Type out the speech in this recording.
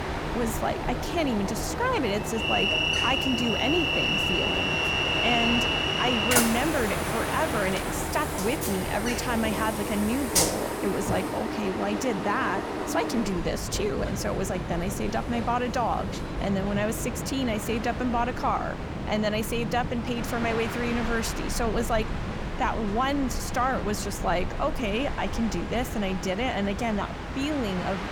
was like i can't even describe it it's just like i can do anything feeling and I remembered it forever and it stuck with me every time I had like a new goal. It was like, okay, well, I did that. So I can do this too. And so it was like, then I saved up and I bought a dog. And then when I was 16, I saved up and bought a car. And then I saved up and paid for my way through university. So it was like that one start was just like, okay, I can do this and I did it. And again, that feeling of